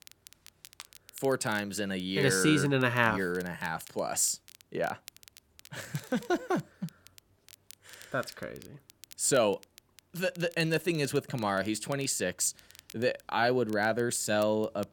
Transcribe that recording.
four times in a year in a season and a half year and a half plus yeah that's crazy so the, the, and the thing is with Kamara, he's 26, that I would rather sell a